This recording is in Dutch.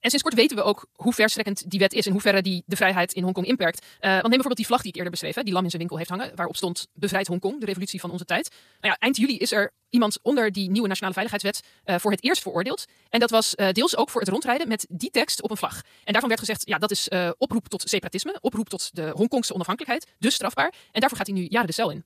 En sinds kort weten we ook hoe verstrekkend die wet is en hoeverre die de vrijheid in Hongkong inperkt. Uh, want neem bijvoorbeeld die vlag die ik eerder beschreven, die Lam in zijn winkel heeft hangen, waarop stond Bevrijd Hongkong, de revolutie van onze tijd. Nou ja, eind juli is er iemand onder die nieuwe nationale veiligheidswet uh, voor het eerst veroordeeld. En dat was uh, deels ook voor het rondrijden met die tekst op een vlag. En daarvan werd gezegd ja, dat is uh, oproep tot separatisme. oproep tot de Hongkongse onafhankelijkheid. Dus strafbaar. En daarvoor gaat hij nu jaren de cel in.